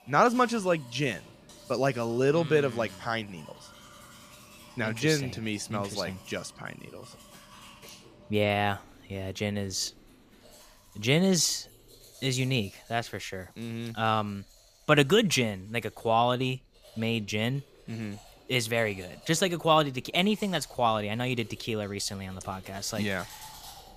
not as much as like gin but like a little mm. bit of like pine needles now gin to me smells like just pine needles yeah yeah gin is gin is is unique that's for sure mm. um but a good gin like a quality made gin mm-hmm is very good just like a quality te- anything that's quality i know you did tequila recently on the podcast like yeah